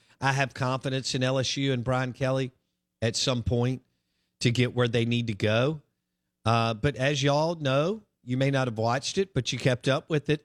I have confidence in LSU and Brian Kelly at some point to get where they need to go. Uh, but as y'all know, you may not have watched it, but you kept up with it.